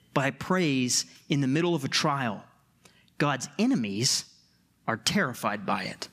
by praise in the middle of a trial, God's enemies are terrified by it.